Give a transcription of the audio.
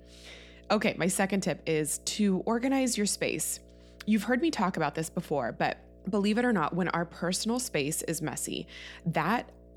Okay, my second tip is to organize your space. You've heard me talk about this before, but believe it or not, when our personal space is messy, that